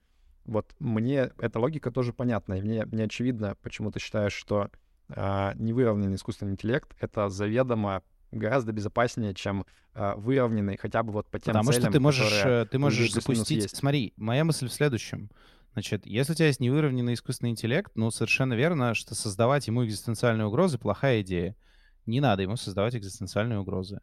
Вот мне эта логика тоже понятна, и мне, мне очевидно, почему ты считаешь, что невыровненный искусственный интеллект — это заведомо Гораздо безопаснее, чем э, выровненный хотя бы вот по тем Потому целям, Потому что ты можешь запустить. Смотри, моя мысль в следующем. Значит, если у тебя есть невыровненный искусственный интеллект, ну, совершенно верно, что создавать ему экзистенциальные угрозы — плохая идея. Не надо ему создавать экзистенциальные угрозы.